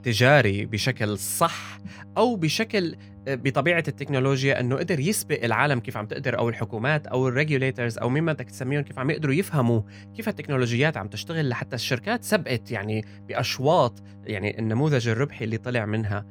بشكل صح أو بشكل بطبيعة التكنولوجيا أنه قدر يسبق العالم كيف عم تقدر أو الحكومات أو الريجوليترز أو مما تسميهم كيف عم يقدروا يفهموا كيف التكنولوجيات عم تشتغل لحتى الشركات سبقت يعني بأشواط يعني النموذج الربحي اللي طلع منها